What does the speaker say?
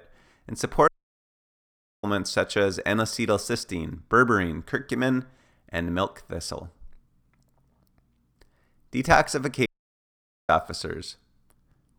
and support supplements such as N-acetylcysteine, berberine, curcumin. And milk thistle. Detoxification officers.